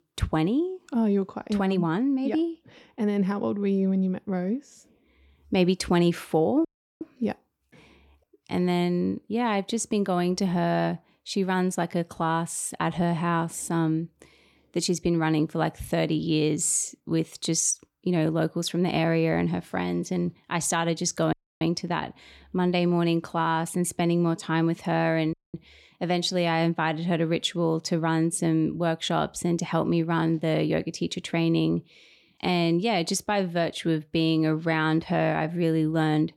20 oh you're quite 21 young. maybe yeah. and then how old were you when you met rose maybe 24 yeah and then yeah i've just been going to her she runs like a class at her house um, that she's been running for like 30 years with just you know locals from the area and her friends and i started just going to that monday morning class and spending more time with her and eventually i invited her to ritual to run some workshops and to help me run the yoga teacher training and yeah just by virtue of being around her i've really learned